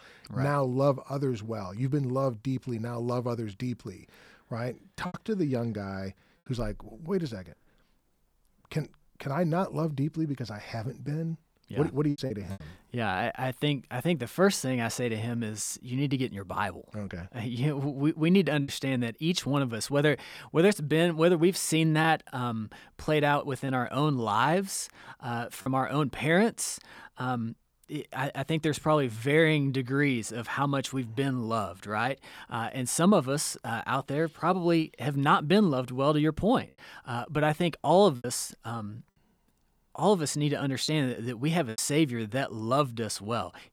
right. now love others well you've been loved deeply now love others deeply right talk to the young guy who's like wait a second can can I not love deeply because i haven't been yeah. What, what do you say to him yeah I, I think I think the first thing I say to him is you need to get in your Bible okay uh, you know, we, we need to understand that each one of us whether whether it's been whether we've seen that um, played out within our own lives uh, from our own parents um, it, I, I think there's probably varying degrees of how much we've been loved right uh, and some of us uh, out there probably have not been loved well to your point uh, but I think all of us um, all of us need to understand that we have a Savior that loved us well.